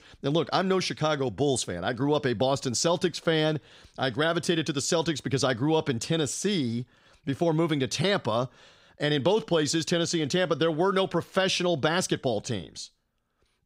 And look, I'm no Chicago Bulls fan. I grew up a Boston Celtics fan. I gravitated to the Celtics because I grew up in Tennessee before moving to Tampa. And in both places, Tennessee and Tampa, there were no professional basketball teams.